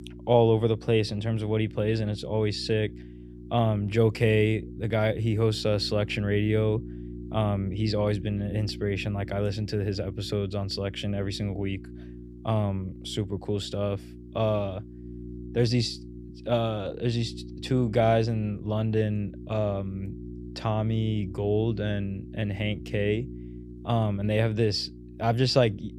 all over the place in terms of what he plays and it's always sick um Joe K the guy he hosts a uh, selection radio. Um, he's always been an inspiration. Like I listen to his episodes on selection every single week. Um, super cool stuff. Uh there's these uh there's these two guys in London, um Tommy Gold and and Hank K. Um, and they have this I've just like